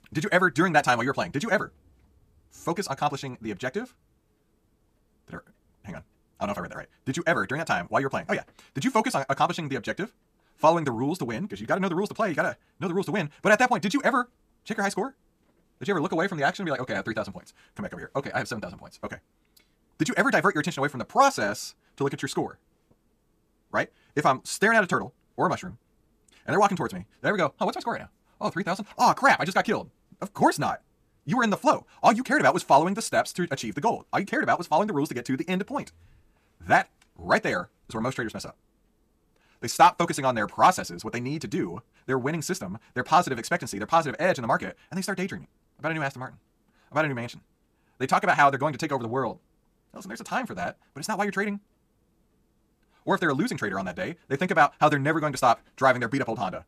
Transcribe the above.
did you ever during that time while you were playing, did you ever focus on accomplishing the objective? Did are hang on. I don't know if I read that right. Did you ever during that time while you were playing? Oh yeah. Did you focus on accomplishing the objective? Following the rules to win because you got to know the rules to play. You got to know the rules to win, but at that point, did you ever check your high score? Did you ever look away from the action and be like, okay, I have 3,000 points, come back over here. Okay, I have 7,000 points, okay. Did you ever divert your attention away from the process to look at your score? Right, if I'm staring at a turtle or a mushroom and they're walking towards me, they ever go, oh, what's my score right now? Oh, 3,000, oh crap, I just got killed. Of course not. You were in the flow. All you cared about was following the steps to achieve the goal. All you cared about was following the rules to get to the end point. That right there is where most traders mess up. They stop focusing on their processes, what they need to do, their winning system, their positive expectancy, their positive edge in the market, and they start daydreaming about a new Aston Martin, about a new mansion. They talk about how they're going to take over the world. Listen, there's a time for that, but it's not why you're trading. Or if they're a losing trader on that day, they think about how they're never going to stop driving their beat up old Honda.